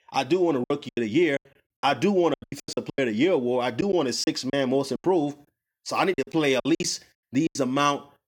I do want a rookie of the year. I do want a defensive player of the year award. Well, I do want a six-man most improved. So I need to play at least these amount